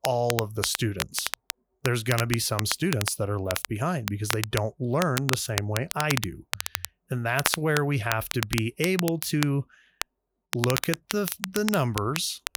all of the students there's going to be some students that are left behind because they don't learn the same way i do and that's where we have to be able to look at the, the numbers,